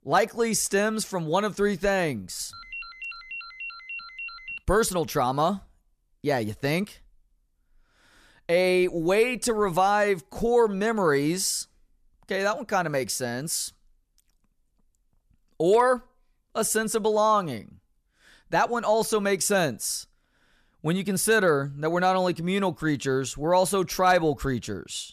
Likely stems from one of three things personal trauma. Yeah, you think? A way to revive core memories. Okay, that one kind of makes sense. Or a sense of belonging. That one also makes sense when you consider that we're not only communal creatures, we're also tribal creatures.